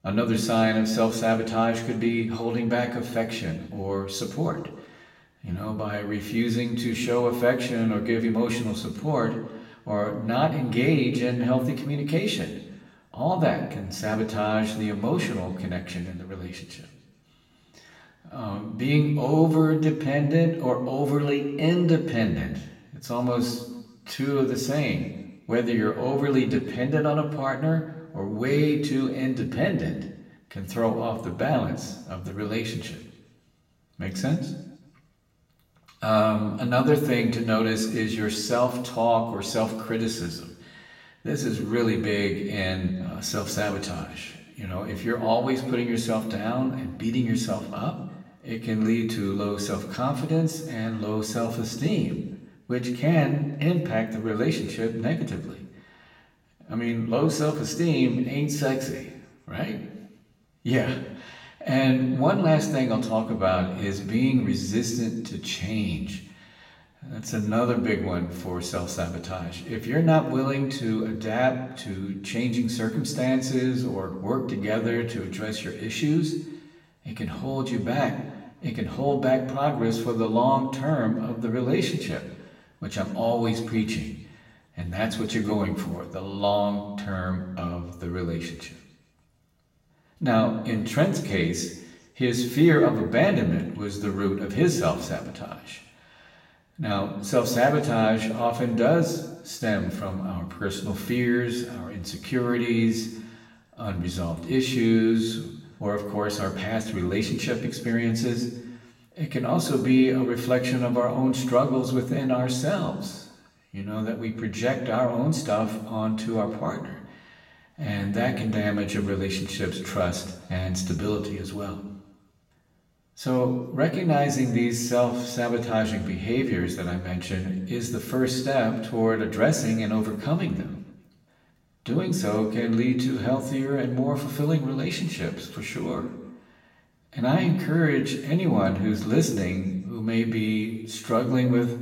another sign of self-sabotage could be holding back affection or support. you know, by refusing to show affection or give emotional support or not engage in healthy communication, all that can sabotage the emotional connection in the relationship. Um, being overdependent or overly independent. It's almost two of the same. Whether you're overly dependent on a partner or way too independent can throw off the balance of the relationship. Make sense? Um, Another thing to notice is your self talk or self criticism. This is really big in uh, self sabotage. You know, if you're always putting yourself down and beating yourself up, it can lead to low self confidence and low self esteem. Which can impact the relationship negatively. I mean, low self esteem ain't sexy, right? Yeah. And one last thing I'll talk about is being resistant to change. That's another big one for self sabotage. If you're not willing to adapt to changing circumstances or work together to address your issues, it can hold you back. It can hold back progress for the long term of the relationship. Which I'm always preaching. And that's what you're going for the long term of the relationship. Now, in Trent's case, his fear of abandonment was the root of his self sabotage. Now, self sabotage often does stem from our personal fears, our insecurities, unresolved issues, or of course our past relationship experiences it can also be a reflection of our own struggles within ourselves you know that we project our own stuff onto our partner and that can damage a relationship's trust and stability as well so recognizing these self-sabotaging behaviors that i mention is the first step toward addressing and overcoming them doing so can lead to healthier and more fulfilling relationships for sure and I encourage anyone who's listening who may be struggling with